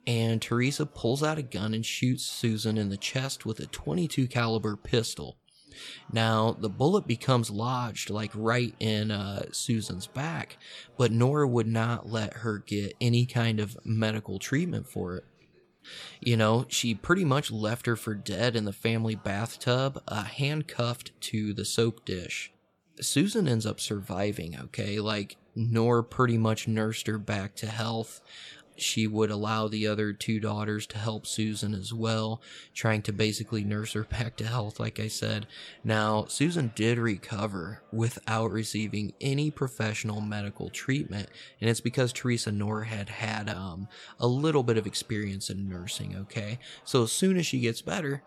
and teresa pulls out a gun and shoots susan in the chest with a 22 caliber pistol now, the bullet becomes lodged, like right in uh, Susan's back, but Nora would not let her get any kind of medical treatment for it. You know, she pretty much left her for dead in the family bathtub, uh, handcuffed to the soap dish. Susan ends up surviving, okay? Like, Nora pretty much nursed her back to health she would allow the other two daughters to help susan as well trying to basically nurse her back to health like i said now susan did recover without receiving any professional medical treatment and it's because teresa nor had had um, a little bit of experience in nursing okay so as soon as she gets better